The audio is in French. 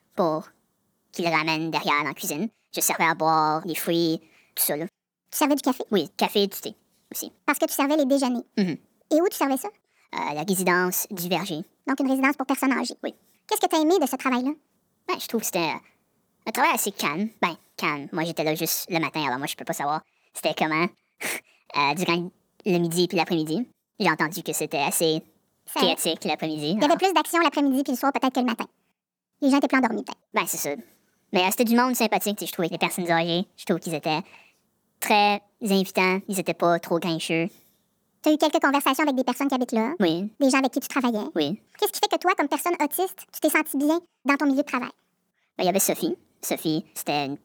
pour. Qu'il ramène derrière en cuisine. Je servais à boire les fruits, tout ça. Là. Tu servais du café? Oui, café, du thé aussi. Parce que tu servais les déjeuners. Mm-hmm. Et où tu servais ça? Euh, la résidence du verger. Donc, une résidence pour personnes âgées. Oui. Qu'est-ce que tu as aimé de ce travail-là? Ben, je trouve que c'était un, un travail assez calme. Ben, calme. Moi, j'étais là juste le matin, alors moi, je peux pas savoir. C'était comment? Euh, durant le midi puis l'après-midi j'ai entendu que c'était assez chaotique l'après-midi il y avait ah. plus d'action l'après-midi puis le soir peut-être que le matin les gens étaient plus endormis peut-être ben c'est ça mais euh, c'était du monde sympathique T'sais, je trouvais que les personnes âgées je trouve qu'ils étaient très invitants. ils étaient pas trop grincheux tu as eu quelques conversations avec des personnes qui habitent là. Oui. Des gens avec qui tu travaillais. Oui. Qu'est-ce qui fait que toi, comme personne autiste, tu t'es senti bien dans ton milieu de travail? Ben, il y avait Sophie. Mm-hmm. Sophie, c'était une